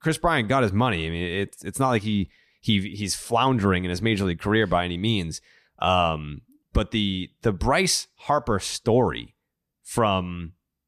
Chris Bryant got his money. I mean, it's it's not like he he he's floundering in his major league career by any means. Um, but the the Bryce Harper story from